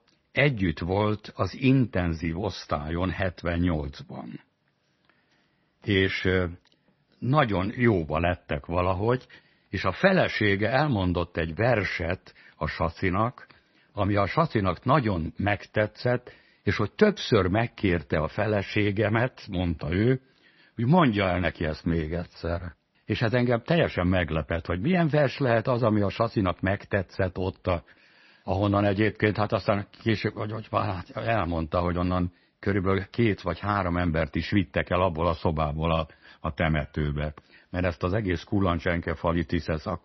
együtt volt az intenzív osztályon 78-ban. És nagyon jóba lettek valahogy, és a felesége elmondott egy verset a sacinak, ami a sacinak nagyon megtetszett, és hogy többször megkérte a feleségemet, mondta ő, hogy mondja el neki ezt még egyszer. És ez engem teljesen meglepett, hogy milyen vers lehet az, ami a sasinak megtetszett ott, a, ahonnan egyébként, hát aztán később, hogy, vagy, vagy, vagy, elmondta, hogy onnan körülbelül két vagy három embert is vittek el abból a szobából a, a temetőbe. Mert ezt az egész Kulancsenke hisz ez